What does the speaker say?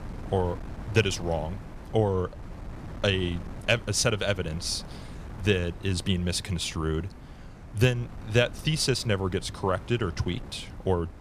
or that is wrong or a a set of evidence that is being misconstrued, then that thesis never gets corrected or tweaked or